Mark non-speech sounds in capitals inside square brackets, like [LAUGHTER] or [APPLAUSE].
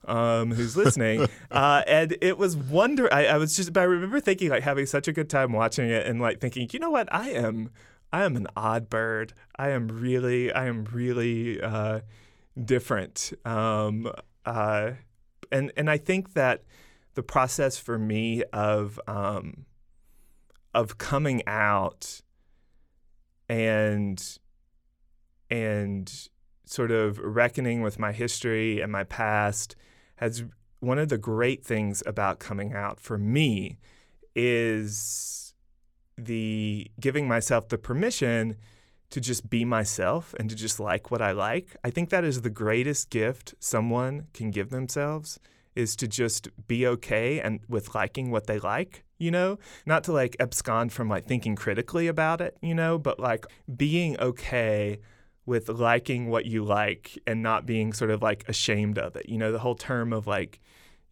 um, who's listening [LAUGHS] uh, and it was wonder. i, I was just but i remember thinking like having such a good time watching it and like thinking you know what i am i am an odd bird i am really i am really uh, Different. Um, uh, and and I think that the process for me of um, of coming out and and sort of reckoning with my history and my past has one of the great things about coming out for me is the giving myself the permission, to just be myself and to just like what I like, I think that is the greatest gift someone can give themselves is to just be okay and with liking what they like, you know not to like abscond from like thinking critically about it, you know, but like being okay with liking what you like and not being sort of like ashamed of it you know the whole term of like